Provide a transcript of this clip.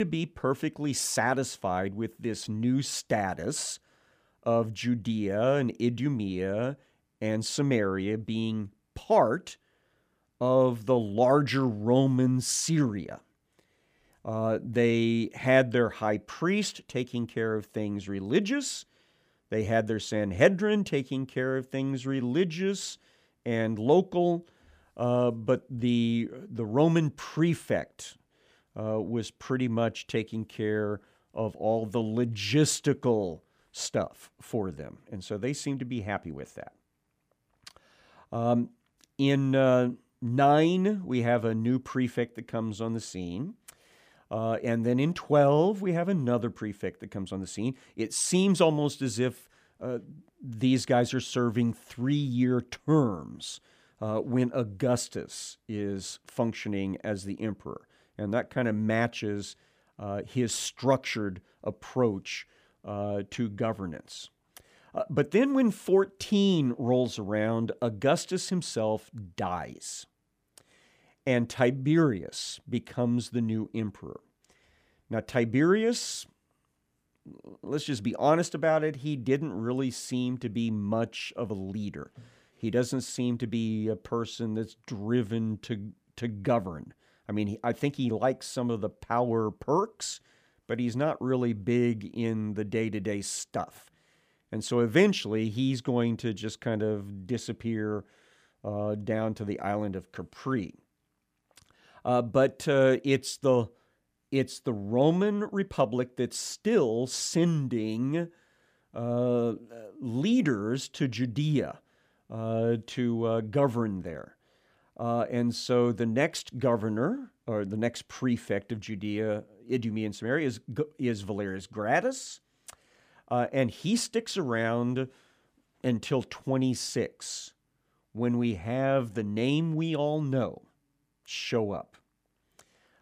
to be perfectly satisfied with this new status of Judea and Idumea and Samaria being part of the larger Roman Syria. Uh, they had their high priest taking care of things religious. They had their Sanhedrin taking care of things religious and local. Uh, but the, the Roman prefect uh, was pretty much taking care of all the logistical stuff for them. And so they seem to be happy with that. Um, in uh, nine, we have a new prefect that comes on the scene. Uh, and then in 12, we have another prefect that comes on the scene. It seems almost as if uh, these guys are serving three year terms uh, when Augustus is functioning as the emperor. And that kind of matches uh, his structured approach uh, to governance. Uh, but then when 14 rolls around, Augustus himself dies. And Tiberius becomes the new emperor. Now, Tiberius, let's just be honest about it, he didn't really seem to be much of a leader. He doesn't seem to be a person that's driven to, to govern. I mean, he, I think he likes some of the power perks, but he's not really big in the day to day stuff. And so eventually, he's going to just kind of disappear uh, down to the island of Capri. Uh, but uh, it's, the, it's the Roman Republic that's still sending uh, leaders to Judea uh, to uh, govern there. Uh, and so the next governor, or the next prefect of Judea, Idumea, and Samaria, is, is Valerius Gratus. Uh, and he sticks around until 26 when we have the name we all know. Show up.